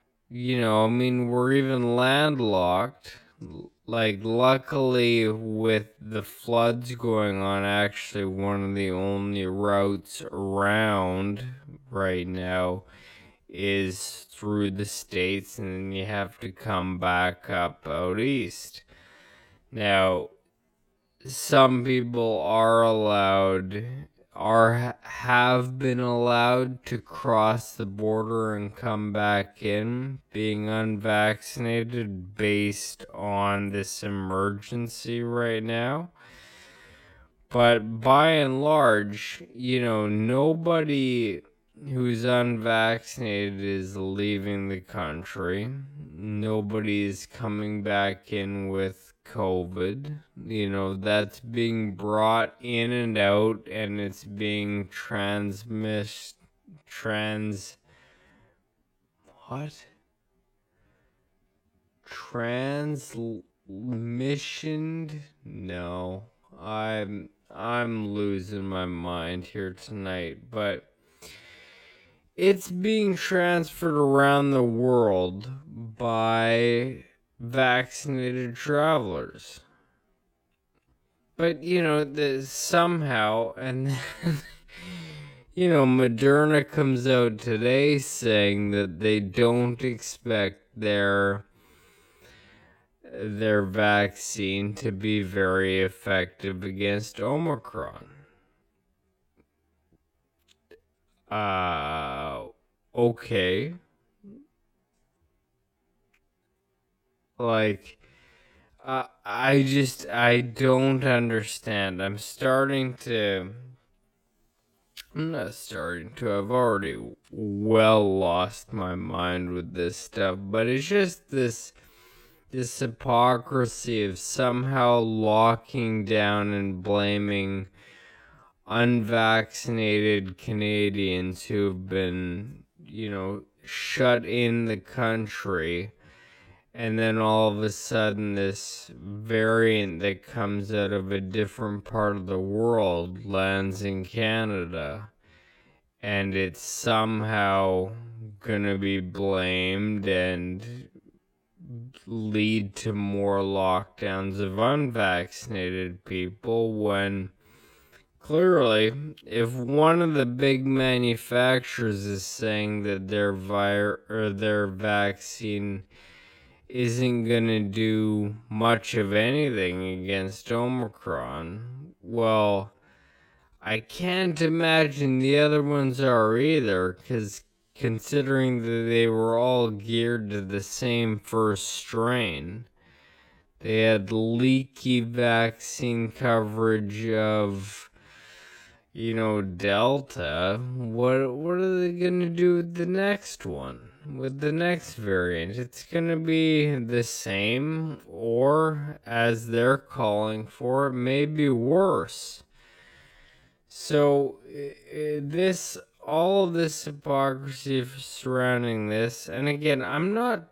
You know, I mean, we're even landlocked. Like, luckily, with the floods going on, actually, one of the only routes around right now is through the states, and then you have to come back up out east. Now. Some people are allowed are, have been allowed to cross the border and come back in being unvaccinated based on this emergency right now. But by and large, you know, nobody who's unvaccinated is leaving the country. Nobody is coming back in with COVID. You know, that's being brought in and out and it's being transmiss- trans what? Transmissioned? No. I'm I'm losing my mind here tonight, but it's being transferred around the world by vaccinated travelers. But you know that somehow, and then, you know Moderna comes out today saying that they don't expect their their vaccine to be very effective against Omicron. Uh, okay, like I, I just I don't understand. I'm starting to I'm not starting to. I've already well lost my mind with this stuff. But it's just this this hypocrisy of somehow locking down and blaming unvaccinated Canadians who have been you know shut in the country and then all of a sudden this variant that comes out of a different part of the world lands in canada and it's somehow going to be blamed and lead to more lockdowns of unvaccinated people when clearly if one of the big manufacturers is saying that their vi- or their vaccine isn't going to do much of anything against omicron well i can't imagine the other ones are either cuz considering that they were all geared to the same first strain they had leaky vaccine coverage of you know, Delta. What what are they going to do with the next one? With the next variant, it's going to be the same, or as they're calling for, it may be worse. So this, all of this hypocrisy surrounding this. And again, I'm not.